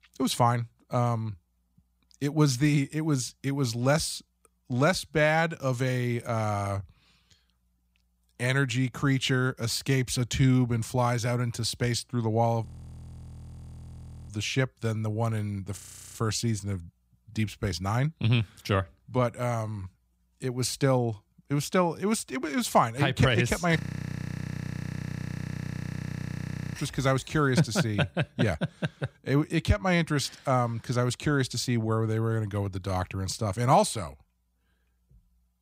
it was fine um it was the it was it was less less bad of a uh energy creature escapes a tube and flies out into space through the wall of the ship than the one in the first season of deep space nine mm-hmm. sure but um it was still it was still it was it was fine it, kept, it kept my interest because i was curious to see yeah it it kept my interest um because i was curious to see where they were going to go with the doctor and stuff and also